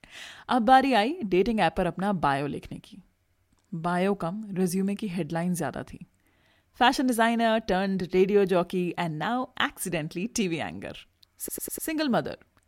अब बारी आई dating app पर अपना बायो लिखने की बायो कम रिज्यूमे की हेडलाइन ज्यादा थी fashion designer turned radio jockey and now accidentally TV anger single mother